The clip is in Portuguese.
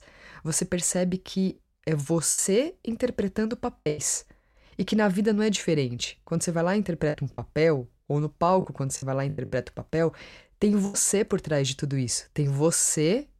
você percebe que é você interpretando papéis. E que na vida não é diferente. Quando você vai lá e interpreta um papel, ou no palco, quando você vai lá e interpreta o um papel, tem você por trás de tudo isso. Tem você